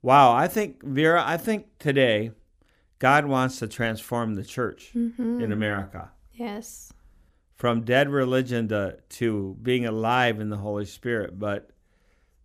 Wow, I think, Vera, I think today God wants to transform the church mm-hmm. in America. Yes. From dead religion to to being alive in the Holy Spirit. But